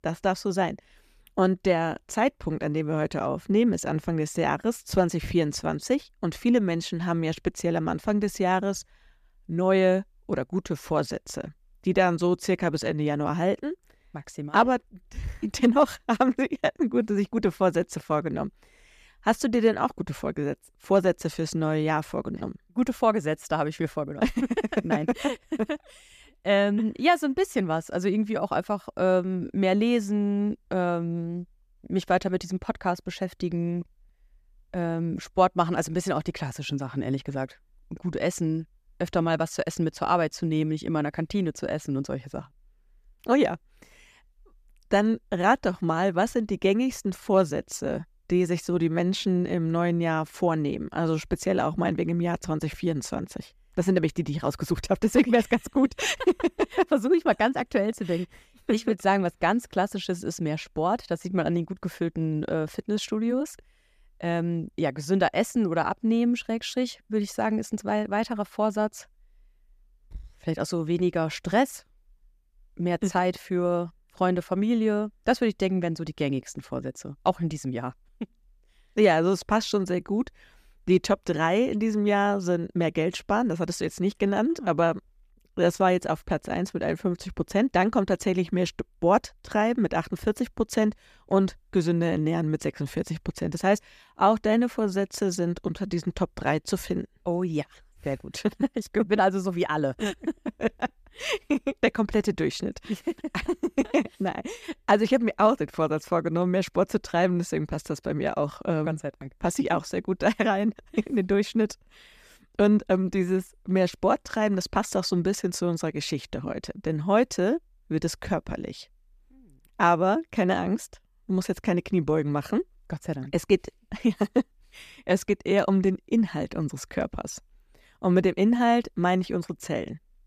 das darf so sein. Und der Zeitpunkt, an dem wir heute aufnehmen, ist Anfang des Jahres 2024. Und viele Menschen haben ja speziell am Anfang des Jahres neue oder gute Vorsätze, die dann so circa bis Ende Januar halten. Maximal. Aber dennoch haben sie sich gute Vorsätze vorgenommen. Hast du dir denn auch gute Vorgesetz- Vorsätze fürs neue Jahr vorgenommen? Gute Vorsätze, da habe ich mir vorgenommen. Nein. ähm, ja, so ein bisschen was. Also irgendwie auch einfach ähm, mehr lesen, ähm, mich weiter mit diesem Podcast beschäftigen, ähm, Sport machen. Also ein bisschen auch die klassischen Sachen, ehrlich gesagt. Gut essen, öfter mal was zu essen mit zur Arbeit zu nehmen, nicht immer in der Kantine zu essen und solche Sachen. Oh ja. Dann rat doch mal, was sind die gängigsten Vorsätze? Die sich so die Menschen im neuen Jahr vornehmen. Also speziell auch meinetwegen im Jahr 2024. Das sind nämlich die, die ich rausgesucht habe, deswegen wäre es okay. ganz gut. Versuche ich mal ganz aktuell zu denken. Ich würde sagen, was ganz klassisches ist, ist mehr Sport. Das sieht man an den gut gefüllten Fitnessstudios. Ähm, ja, gesünder essen oder abnehmen, schrägstrich, würde ich sagen, ist ein weiterer Vorsatz. Vielleicht auch so weniger Stress, mehr Zeit für Freunde, Familie. Das würde ich denken, wären so die gängigsten Vorsätze, auch in diesem Jahr. Ja, also, es passt schon sehr gut. Die Top 3 in diesem Jahr sind mehr Geld sparen, das hattest du jetzt nicht genannt, aber das war jetzt auf Platz 1 mit 51 Prozent. Dann kommt tatsächlich mehr Sport treiben mit 48 Prozent und gesünder ernähren mit 46 Prozent. Das heißt, auch deine Vorsätze sind unter diesen Top 3 zu finden. Oh ja, sehr gut. Ich bin also so wie alle. Der komplette Durchschnitt. Nein. Also, ich habe mir auch den Vorsatz vorgenommen, mehr Sport zu treiben. Deswegen passt das bei mir auch. Ähm, Ganz seit Passt ich auch sehr gut da rein in den Durchschnitt. Und ähm, dieses mehr Sport treiben, das passt auch so ein bisschen zu unserer Geschichte heute. Denn heute wird es körperlich. Aber keine Angst, muss jetzt keine Kniebeugen machen. Gott sei Dank. Es geht, es geht eher um den Inhalt unseres Körpers. Und mit dem Inhalt meine ich unsere Zellen